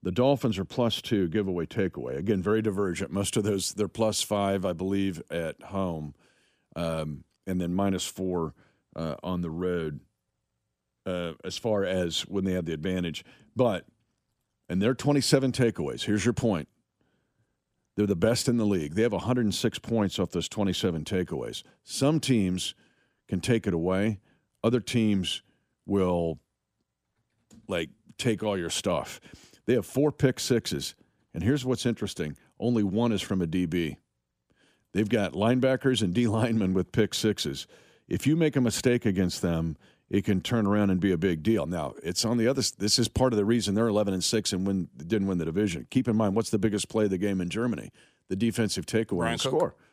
the Dolphins are plus two giveaway-takeaway. Again, very divergent. Most of those, they're plus five, I believe, at home, um, and then minus four uh, on the road uh, as far as when they have the advantage. But, and they're 27 takeaways. Here's your point. They're the best in the league. They have 106 points off those 27 takeaways. Some teams can take it away. Other teams will, like, take all your stuff. They have four pick sixes, and here's what's interesting: only one is from a DB. They've got linebackers and D linemen with pick sixes. If you make a mistake against them, it can turn around and be a big deal. Now, it's on the other. This is part of the reason they're eleven and six and win, didn't win the division. Keep in mind, what's the biggest play of the game in Germany? The defensive takeaway Brian score.